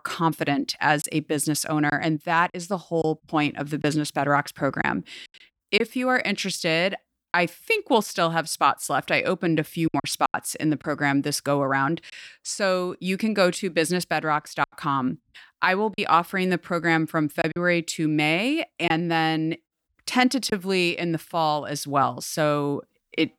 confident as a business owner. And that is the whole point of the Business Bedrocks program. If you are interested, I think we'll still have spots left. I opened a few more spots in the program this go around. So you can go to businessbedrocks.com. I will be offering the program from February to May and then tentatively in the fall as well. So it